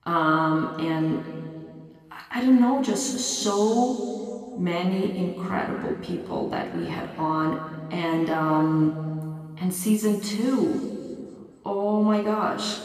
um and I don't know just so many incredible people that we had on and um and season 2 Oh my gosh